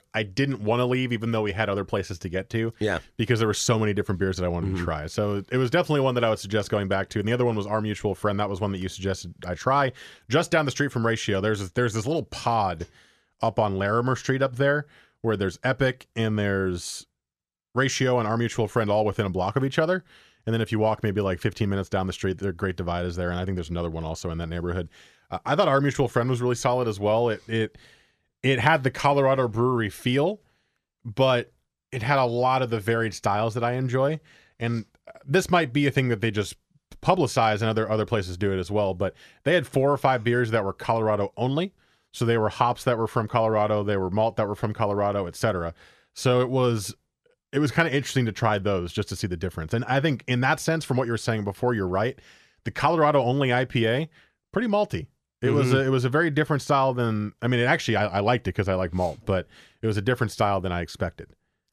I didn't want to leave, even though we had other places to get to. Yeah. Because there were so many different beers that I wanted mm. to try. So it was definitely one that I would suggest going back to. And the other one was Our Mutual Friend. That was one that you suggested I try. Just down the street from Ratio, there's, a, there's this little pod up on Larimer Street up there where there's Epic and there's. Ratio and our mutual friend all within a block of each other, and then if you walk maybe like fifteen minutes down the street, they're Great Divide is there, and I think there's another one also in that neighborhood. Uh, I thought our mutual friend was really solid as well. It it it had the Colorado brewery feel, but it had a lot of the varied styles that I enjoy. And this might be a thing that they just publicize, and other other places do it as well. But they had four or five beers that were Colorado only, so they were hops that were from Colorado, they were malt that were from Colorado, etc. So it was. It was kind of interesting to try those just to see the difference, and I think in that sense, from what you were saying before, you're right. The Colorado only IPA, pretty malty. It -hmm. was it was a very different style than I mean. It actually I I liked it because I like malt, but it was a different style than I expected.